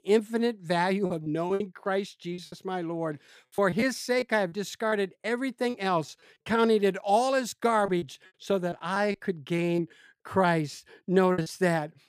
infinite value of knowing Christ Jesus, my Lord. For his sake, I have discarded everything else, counting it all as garbage, so that I could gain Christ. Notice that.